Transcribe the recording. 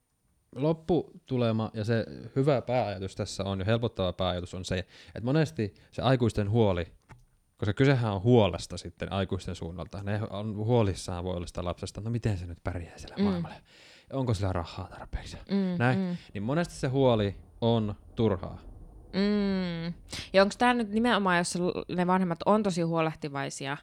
Lopputulema ja se hyvä pääajatus tässä on jo helpottava pääajatus on se, että monesti se aikuisten huoli koska kysehän on huolesta sitten aikuisten suunnalta. Ne on huolissaan voi olla sitä lapsesta, no miten se nyt pärjää sillä mm. maailmalle? Onko sillä rahaa tarpeeksi? Mm, Näin. Mm. Niin monesti se huoli on turhaa. Mm. Ja onko tämä nyt nimenomaan, jos ne vanhemmat on tosi huolehtivaisia,